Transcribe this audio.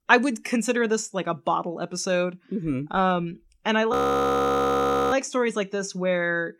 I I would consider this like a bottle episode. Mm-hmm. Um, and I like stories like this where